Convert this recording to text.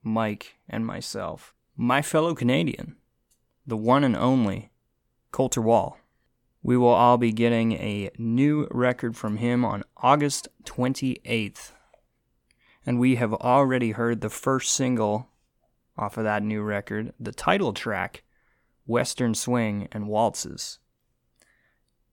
mike and myself, my fellow canadian, the one and only colter wall we will all be getting a new record from him on August 28th. And we have already heard the first single off of that new record, the title track, Western Swing and Waltzes.